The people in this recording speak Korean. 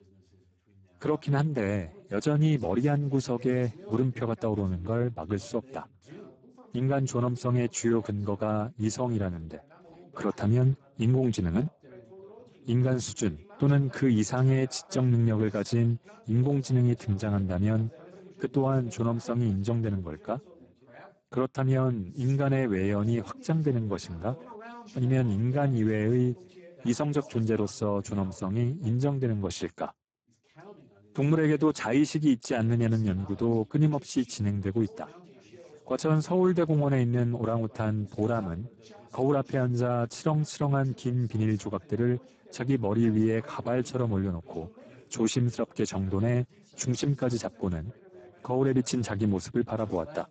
그렇긴 한데, 여전히 머리 한 구석에 물음표가 떠오르는 걸 막을 수 없다. 인간 존엄성의 주요 근거가 이성이라는데, 그렇다면 인공지능은? 인간 수준 또는 그 이상의 지적 능력을 가진 인공지능이 등장한다면, 그 또한 존엄성이 인정되는 걸까? 그렇다면 인간의 외연이 확장되는 것인가? 아니면 인간 이외의 이성적 존재로서 존엄성이 인정되는 것일까? 동물에게도 자의식이 있지 않느냐는 연구도 끊임없이 진행되고 있다. 과천 서울대공원에 있는 오랑우탄 보람은 거울 앞에 앉아 칠렁칠렁한 긴 비닐 조각들을 자기 머리 위에 가발처럼 올려놓고 조심스럽게 정돈해 중심까지 잡고는 거울에 비친 자기 모습을 바라보았다.